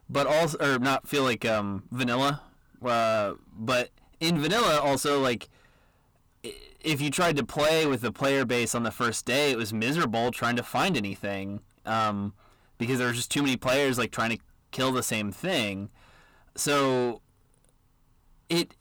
but also or not feel like um vanilla uh but in vanilla also like if you tried to play with the player base on the first day it was miserable trying to find anything um because there was just too many players like trying to kill the same thing so it